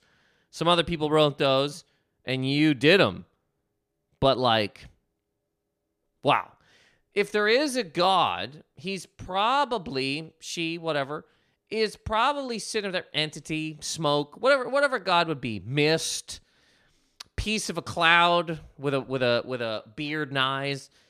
Some other people wrote those, and you did them. But like, wow! If there is a God, He's probably, She, whatever, is probably sitting there. Entity, smoke, whatever, whatever God would be, mist, piece of a cloud with a with a with a beard and eyes.